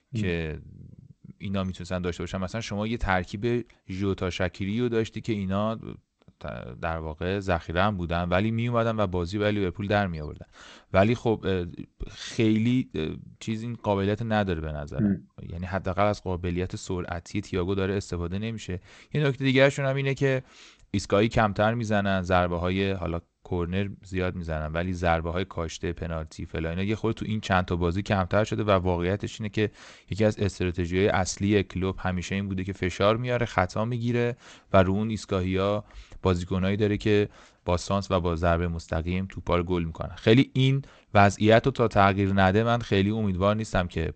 ام. که اینا میتونستن داشته باشن مثلا شما یه ترکیب جوتا رو داشتی که اینا در واقع ذخیره هم بودن ولی می اومدن و بازی به پول در می آوردن ولی خب خیلی چیز این قابلیت نداره به نظر یعنی حداقل از قابلیت سرعتی تیاگو داره استفاده نمیشه یه نکته دیگرشون هم اینه که ایسکایی کمتر میزنن ضربه های حالا کورنر زیاد میزنن ولی ضربه های کاشته پنالتی فلا اینا یه خود تو این چند تا بازی کمتر شده و واقعیتش اینه که یکی از استراتژی های اصلی کلوب همیشه این بوده که فشار میاره خطا میگیره و رو اون ایستگاهی ها بازیکنایی داره که با سانس و با ضربه مستقیم توپار گل میکنه خیلی این وضعیت رو تا تغییر نده من خیلی امیدوار نیستم